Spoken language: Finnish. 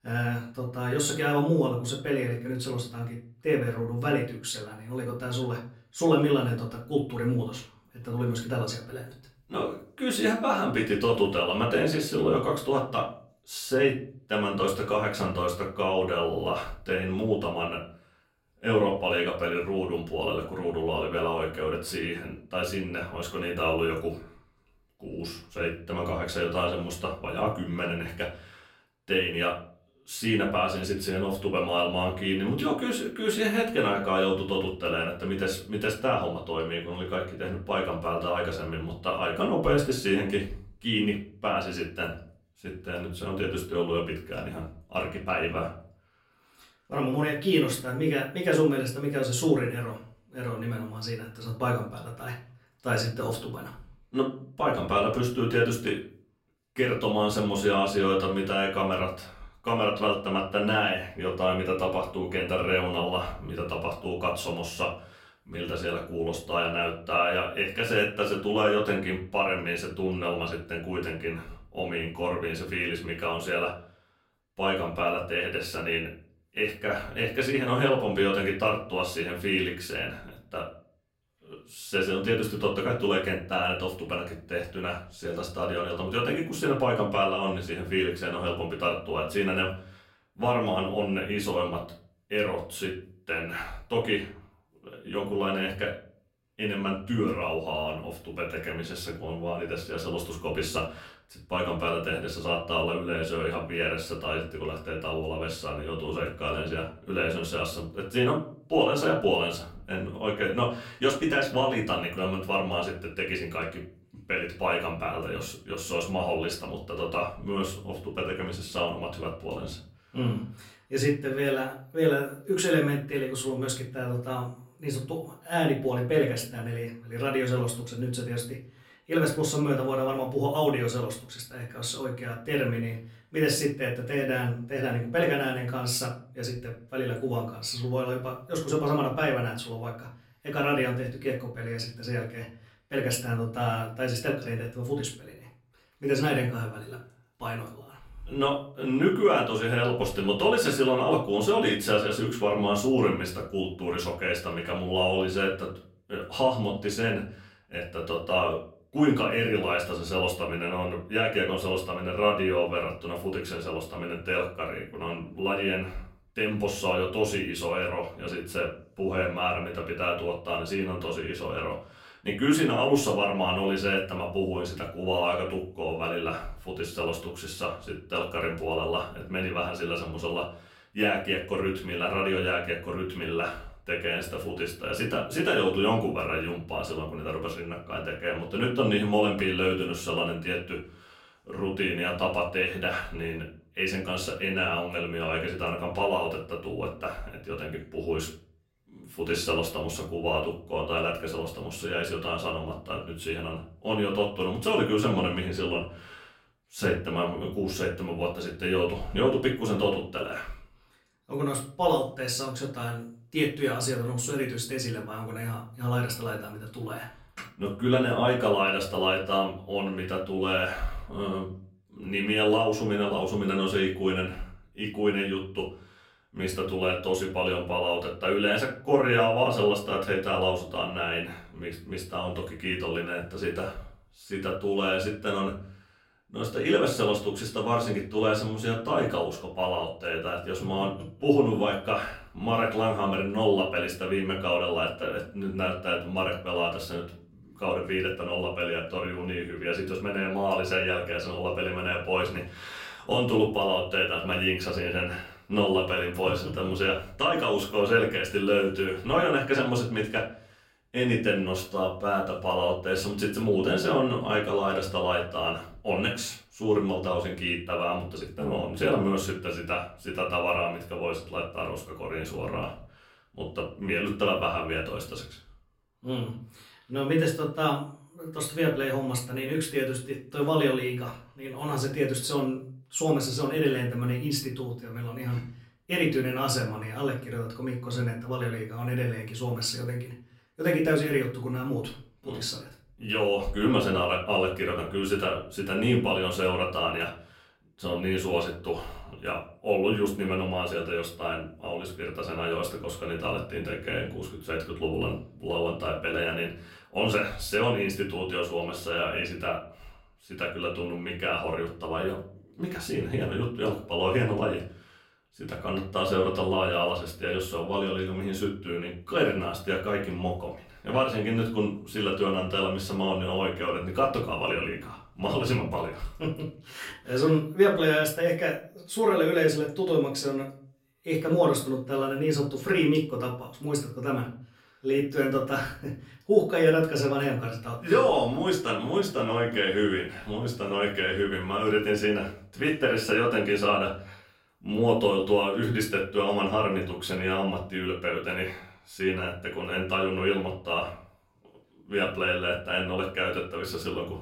tota, jossakin aivan muualla kuin se peli, eli nyt selostetaankin TV-ruudun välityksellä, niin oliko tämä sulle, sulle, millainen tota, kulttuurimuutos, että tuli myöskin tällaisia pelejä nyt? No kyllä siihen vähän piti totutella. Mä tein siis silloin jo 2000 17-18 kaudella tein muutaman Eurooppa-liigapelin ruudun puolelle, kun ruudulla oli vielä oikeudet siihen tai sinne. Olisiko niitä ollut joku 6, 7, 8 jotain semmoista, vajaa 10 ehkä tein ja siinä pääsin sitten siihen off maailmaan kiinni. Mutta joo, kyllä, siihen hetken aikaa joutui totutteleen, että miten tämä homma toimii, kun oli kaikki tehnyt paikan päältä aikaisemmin, mutta aika nopeasti siihenkin kiinni pääsi sitten sitten, ja nyt se on tietysti ollut jo pitkään ihan arkipäivää. Varmaan monia kiinnostaa, mikä, mikä, sun mielestä, mikä on se suurin ero, ero nimenomaan siinä, että sä oot paikan päällä tai, tai sitten off No paikan päällä pystyy tietysti kertomaan semmoisia asioita, mitä ei kamerat, kamerat välttämättä näe, jotain mitä tapahtuu kentän reunalla, mitä tapahtuu katsomossa, miltä siellä kuulostaa ja näyttää. Ja ehkä se, että se tulee jotenkin paremmin se tunnelma sitten kuitenkin omiin korviin, se fiilis, mikä on siellä paikan päällä tehdessä, niin ehkä, ehkä siihen on helpompi jotenkin tarttua siihen fiilikseen. Että se, se on tietysti totta kai tulee kenttää äänet oftupenakin tehtynä sieltä stadionilta, mutta jotenkin kun siinä paikan päällä on, niin siihen fiilikseen on helpompi tarttua. Että siinä ne varmaan on ne isoimmat erot sitten. Toki jonkunlainen ehkä enemmän työrauhaa on off-tube tekemisessä, kun on vaan itse siellä selostuskopissa. Sitten paikan päällä tehdessä saattaa olla yleisö ihan vieressä, tai sitten kun lähtee tauolla vessaan, niin joutuu seikkailemaan siellä yleisön seassa. Et siinä on puolensa ja puolensa. En oikein... no, jos pitäisi valita, niin kyllä mä nyt varmaan sitten tekisin kaikki pelit paikan päältä, jos, jos se olisi mahdollista, mutta tota, myös off tekemisessä on omat hyvät puolensa. Mm. Ja sitten vielä, vielä, yksi elementti, eli kun sulla on myöskin tämä niin sanottu äänipuoli pelkästään, eli, eli, radioselostukset. Nyt se tietysti Ilves Plusan myötä voidaan varmaan puhua audioselostuksesta, ehkä olisi se oikea termi. Niin Miten sitten, että tehdään, tehdään niin pelkän äänen kanssa ja sitten välillä kuvan kanssa? Sulla voi olla jopa, joskus jopa samana päivänä, että sulla on vaikka eka radio on tehty kiekkopeli ja sitten sen jälkeen pelkästään, tota, tai siis telkkariin tehtävä futispeli. Niin. Miten näiden kahden välillä painoillaan? No nykyään tosi helposti, mutta oli se silloin alkuun. Se oli itse asiassa yksi varmaan suurimmista kulttuurisokeista, mikä mulla oli se, että hahmotti sen, että tota, kuinka erilaista se selostaminen on jääkiekon selostaminen radioon verrattuna futiksen selostaminen telkkariin, kun on lajien tempossa on jo tosi iso ero ja sitten se puheen määrä, mitä pitää tuottaa, niin siinä on tosi iso ero. Niin kyllä siinä alussa varmaan oli se, että mä puhuin sitä kuvaa aika tukkoon välillä futisselostuksissa sitten telkkarin puolella, että meni vähän sillä semmoisella jääkiekkorytmillä, radiojääkiekkorytmillä tekemään sitä futista ja sitä, sitä joutui jonkun verran jumppaan silloin, kun niitä rupesi rinnakkain tekemään, mutta nyt on niihin molempiin löytynyt sellainen tietty rutiini ja tapa tehdä, niin ei sen kanssa enää ongelmia, ole, eikä sitä ainakaan palautetta tuu, että, että jotenkin puhuisi futisselostamossa kuvaa tukkoon tai lätkäselostamossa jäisi jotain sanomatta, että nyt siihen on, on jo tottunut. Mutta se oli kyllä semmoinen, mihin silloin 6-7 vuotta sitten joutui, joutui pikkusen totuttelemaan. Onko noissa palautteissa, onko jotain tiettyjä asioita noussut erityisesti esille vai onko ne ihan, ihan laidasta laitaan, mitä tulee? No kyllä ne aika laidasta laitaan on, mitä tulee. Ö, nimien lausuminen, lausuminen on se ikuinen, ikuinen juttu mistä tulee tosi paljon palautetta. Yleensä korjaa vaan sellaista, että hei tää lausutaan näin, mistä on toki kiitollinen, että sitä tulee. Sitten on noista ilveselostuksista varsinkin tulee semmoisia taikauskopalautteita, että jos mä oon puhunut vaikka Marek Langhamerin nollapelistä viime kaudella, että, että nyt näyttää, että Marek pelaa tässä nyt kauden viidettä nollapeliä, että torjuu niin hyvin. Ja sitten jos menee maali sen jälkeen ja se nollapeli menee pois, niin on tullut palautteita, että mä jinksasin sen nollapelin pois. Että tämmöisiä taikauskoa selkeästi löytyy. Noi on ehkä semmoiset, mitkä eniten nostaa päätä palautteissa, mutta sitten muuten se on aika laidasta laitaan onneksi suurimmalta osin kiittävää, mutta sitten on siellä myös sitten sitä, sitä tavaraa, mitkä voisit laittaa roskakoriin suoraan. Mutta miellyttävän vähän vielä toistaiseksi. Mm. No mites tuota, tuosta Viaplay-hommasta, niin yksi tietysti toi Valioliiga, niin onhan se tietysti, se on Suomessa se on edelleen tämmöinen instituutio, millä on ihan erityinen asema, niin allekirjoitatko Mikko sen, että Valioliiga on edelleenkin Suomessa jotenkin, jotenkin täysin eri juttu kuin nämä muut putissarjat? No, joo, kyllä mä sen allekirjoitan, kyllä sitä, sitä niin paljon seurataan ja se on niin suosittu ja ollut just nimenomaan sieltä jostain Aulis Virtasen ajoista, koska niitä alettiin tekemään 60-70-luvulla lauantai-pelejä, niin on se, se, on instituutio Suomessa ja ei sitä, sitä kyllä tunnu mikään horjuttava. Ja mikä siinä, hieno juttu, jalkapallo on hieno laji sitä kannattaa seurata laaja-alaisesti ja jos se on valioliiga, mihin syttyy, niin kernaasti ja kaikin mokomin. Ja varsinkin nyt, kun sillä työnantajalla, missä mä oon, niin on oikeudet, niin kattokaa valioliigaa mahdollisimman paljon. ja sun ajasta playa- ehkä suurelle yleisölle tutuimmaksi on ehkä muodostunut tällainen niin sanottu free mikko-tapaus. Muistatko tämän? Liittyen tota, huhka ja ratkaisevan em Joo, muistan, muistan oikein hyvin. Muistan oikein hyvin. Mä yritin siinä Twitterissä jotenkin saada, muotoiltua, yhdistettyä oman harmituksen ja ammattiylpeyteni siinä, että kun en tajunnut ilmoittaa Viaplaylle, että en ole käytettävissä silloin, kun